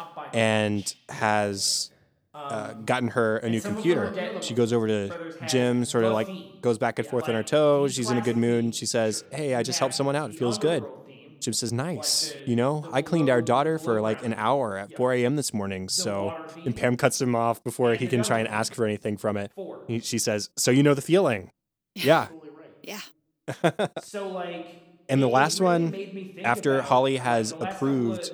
and has uh, gotten her a new computer. She goes over to Jim, sort of like goes back and forth on her toes. She's in a good mood. And she says, Hey, I just helped someone out. It feels good jim says nice you know i cleaned our daughter for like an hour at 4 a.m this morning so and pam cuts him off before he can try and ask for anything from it he, she says so you know the feeling yeah yeah and the last one after holly has approved